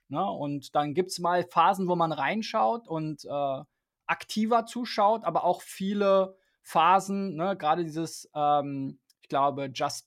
Ne? Und dann gibt es mal Phasen, wo man reinschaut und. Äh, aktiver zuschaut, aber auch viele Phasen, ne? gerade dieses, ähm, ich glaube, just